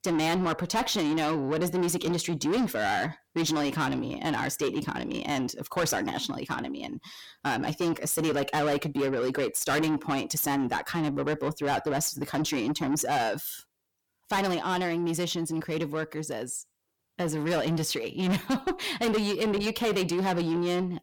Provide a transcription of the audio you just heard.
demand more protection you know what is the music industry doing for our regional economy and our state economy and of course our national economy and um, i think a city like la could be a really great starting point to send that kind of a ripple throughout the rest of the country in terms of finally honoring musicians and creative workers as as a real industry you know And the in the uk they do have a union